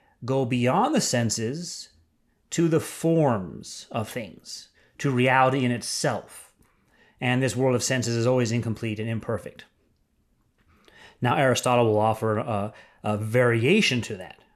go beyond the senses to the forms of things to reality in itself and this world of senses is always incomplete and imperfect. Now, Aristotle will offer a, a variation to that